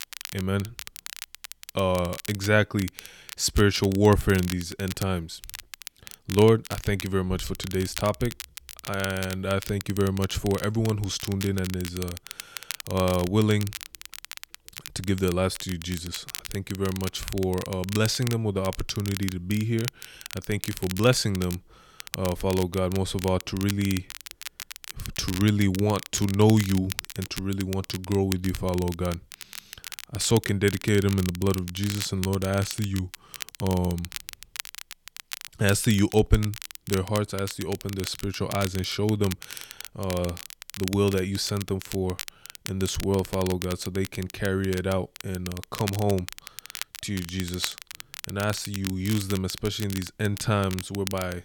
Amen. Uh, exactly, spiritual warfare in these end times. Lord, I thank you very much for today's topic. And I thank you very much for everyone who's tuned in and is uh, uh, willing to give their lives to you Jesus thank you very much for uh, blessing them with the opportunity to be here. I thank you for blessing them uh follow God most of all to really to really want to know you and to really want to grow with you follow god I so can dedicate them in the blood of Jesus and Lord I ask that you um I ask that you open. Their hearts. I ask that you open their spiritual eyes and show them uh, the will that you sent them for in this world. Follow God, so they can carry it out and uh, come home to you, Jesus. And I ask that you use them, especially in these end times, whereby